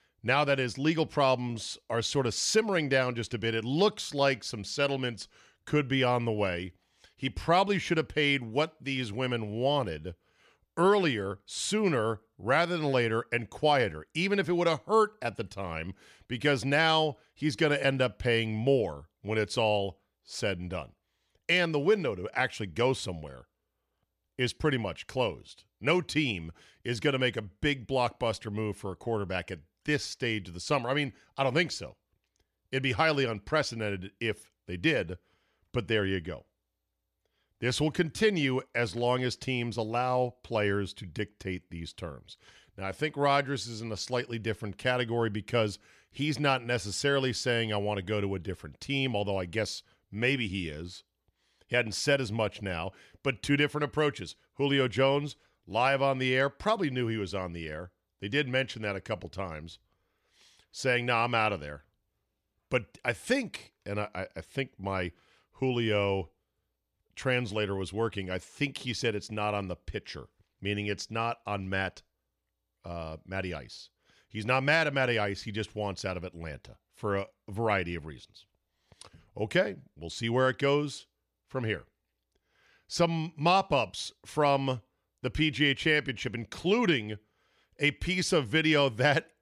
Now that his legal problems are sort of simmering down just a bit, it looks like some settlements could be on the way. He probably should have paid what these women wanted earlier, sooner, rather than later and quieter, even if it would have hurt at the time, because now he's going to end up paying more when it's all said and done. And the window to actually go somewhere is pretty much closed. No team is going to make a big blockbuster move for a quarterback at this stage of the summer. I mean, I don't think so. It'd be highly unprecedented if they did, but there you go. This will continue as long as teams allow players to dictate these terms. Now, I think Rodgers is in a slightly different category because he's not necessarily saying, I want to go to a different team, although I guess maybe he is. He hadn't said as much now, but two different approaches. Julio Jones, live on the air, probably knew he was on the air. They did mention that a couple times, saying, nah, no, I'm out of there. But I think, and I, I think my Julio translator was working, I think he said it's not on the pitcher, meaning it's not on Matt, uh, Matty Ice. He's not mad at Matty Ice. He just wants out of Atlanta for a variety of reasons. Okay, we'll see where it goes from here. Some mop ups from the PGA championship, including a piece of video that